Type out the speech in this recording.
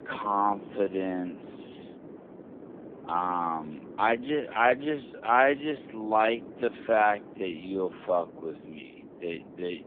confidence. Um, I just I just I just like the fact that you'll fuck with me. That that